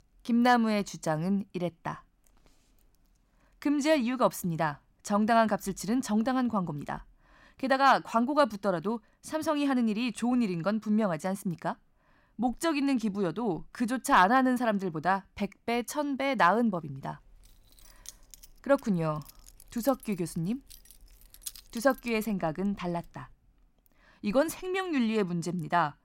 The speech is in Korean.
김나무의 주장은 이랬다. 금지할 이유가 없습니다. 정당한 값을 치른 정당한 광고입니다. 게다가 광고가 붙더라도 삼성이 하는 일이 좋은 일인 건 분명하지 않습니까? 목적 있는 기부여도 그조차 안 하는 사람들보다 백배 천배 나은 법입니다. 그렇군요. 두석규 교수님. 두석규의 생각은 달랐다. 이건 생명 윤리의 문제입니다.